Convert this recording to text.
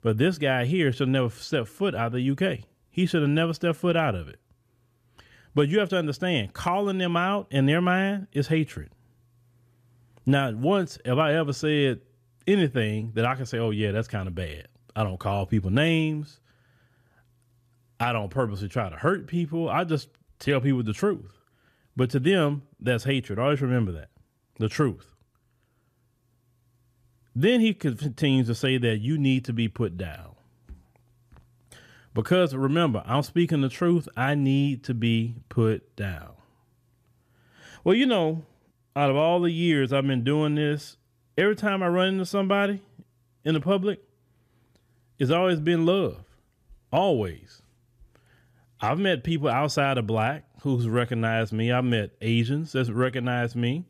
But this guy here should never step foot out of the UK. He should have never stepped foot out of it. But you have to understand, calling them out in their mind is hatred. Now, once have I ever said anything that I can say, oh, yeah, that's kind of bad. I don't call people names, I don't purposely try to hurt people, I just tell people the truth. But to them, that's hatred. Always remember that the truth. Then he continues to say that you need to be put down. Because remember, I'm speaking the truth. I need to be put down. Well, you know, out of all the years I've been doing this, every time I run into somebody in the public, it's always been love. Always. I've met people outside of black who's recognized me, I've met Asians that's recognized me